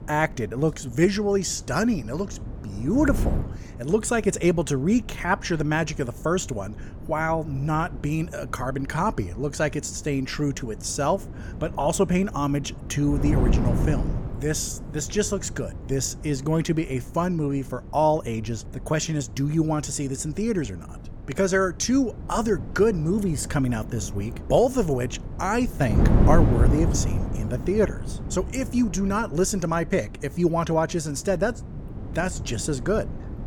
acted. It looks visually stunning. It looks beautiful. It looks like it's able to recapture the magic of the first one while not being a carbon copy. It looks like it's staying true to itself, but also paying homage to the original film. This this just looks good. This is going to be a fun movie for all ages. The question is do you want to see this in theaters or not? Because there are two other good movies coming out this week, both of which I think are worthy of seeing in the theaters. So if you do not listen to my pick, if you want to watch this instead, that's that's just as good.